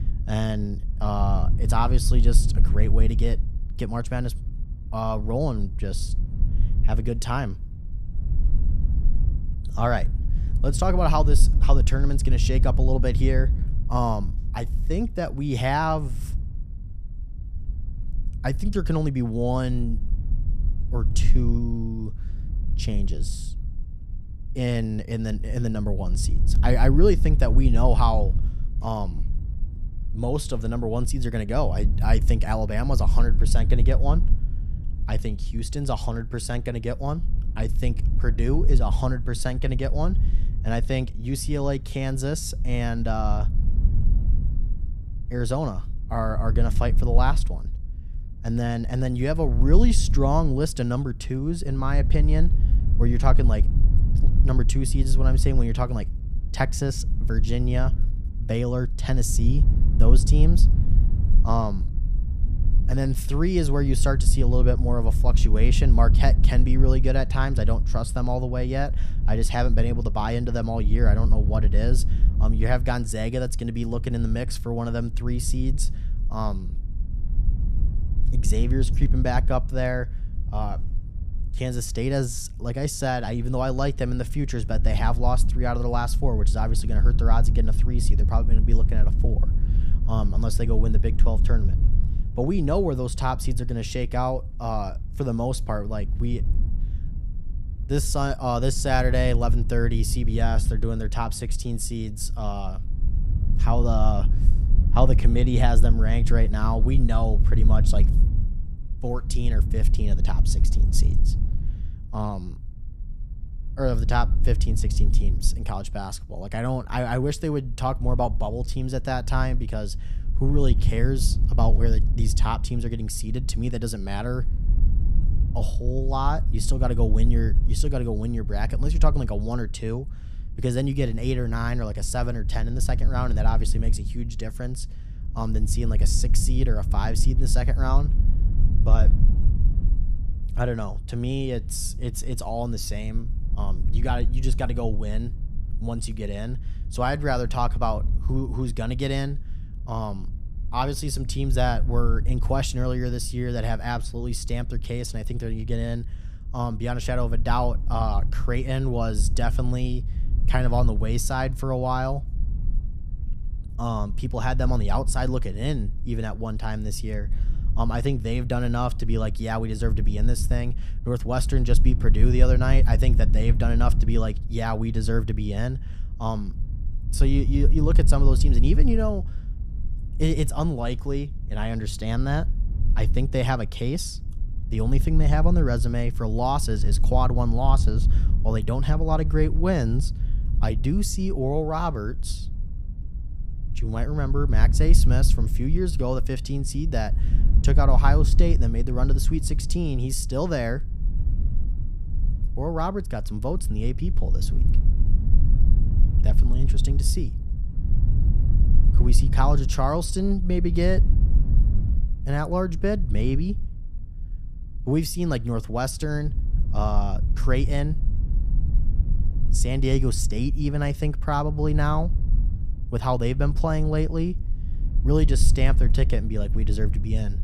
and uh, it's obviously just a great way to get get March Madness uh, rolling. Just have a good time. All right, let's talk about how this how the tournament's going to shake up a little bit here. Um, I think that we have. I think there can only be one or two changes in in the in the number one seeds. I, I really think that we know how um, most of the number one seeds are going to go. I I think Alabama's a hundred percent going to get one. I think Houston's a hundred percent going to get one. I think Purdue is hundred percent going to get one, and I think UCLA, Kansas, and uh, Arizona are are going to fight for the last one. And then and then you have a really strong list of number 2s in my opinion where you're talking like number 2 seeds is what I'm saying when you're talking like Texas, Virginia, Baylor, Tennessee, those teams. Um and then 3 is where you start to see a little bit more of a fluctuation. Marquette can be really good at times. I don't trust them all the way yet. I just haven't been able to buy into them all year. I don't know what it is. Um you have Gonzaga that's going to be looking in the mix for one of them 3 seeds. Um Xavier's creeping back up there. Uh, Kansas State, has, like I said, I even though I like them in the futures, but they have lost three out of the last four, which is obviously going to hurt their odds of getting a three seed. They're probably going to be looking at a four, um, unless they go win the Big Twelve tournament. But we know where those top seeds are going to shake out uh, for the most part. Like we this Sun, uh, uh, this Saturday, eleven thirty, CBS. They're doing their top sixteen seeds. Uh, how the how the committee has them ranked right now? We know pretty much like. 14 or 15 of the top 16 seeds um, or of the top 15 16 teams in college basketball like i don't i, I wish they would talk more about bubble teams at that time because who really cares about where the, these top teams are getting seeded to me that doesn't matter a whole lot you still got to go win your you still got to go win your bracket unless you're talking like a one or two because then you get an eight or nine or like a seven or ten in the second round and that obviously makes a huge difference Um, than seeing like a six seed or a five seed in the second round but I don't know. To me, it's it's it's all in the same. Um, you got you just got to go win once you get in. So I'd rather talk about who who's gonna get in. Um, obviously, some teams that were in question earlier this year that have absolutely stamped their case, and I think they're gonna get in um, beyond a shadow of a doubt. Uh, Creighton was definitely kind of on the wayside for a while. Um, people had them on the outside looking in, even at one time this year. Um, I think they've done enough to be like, yeah, we deserve to be in this thing. Northwestern just beat Purdue the other night. I think that they've done enough to be like, yeah, we deserve to be in. Um, so you you you look at some of those teams, and even you know, it, it's unlikely, and I understand that. I think they have a case. The only thing they have on their resume for losses is quad one losses. While they don't have a lot of great wins, I do see Oral Roberts, which you might remember Max A Smith from a few years ago, the fifteen seed that took out ohio state and then made the run to the sweet 16. he's still there. or roberts got some votes in the ap poll this week. definitely interesting to see. could we see college of charleston maybe get an at-large bid, maybe? But we've seen like northwestern, uh, creighton, san diego state even, i think probably now, with how they've been playing lately, really just stamp their ticket and be like, we deserve to be in.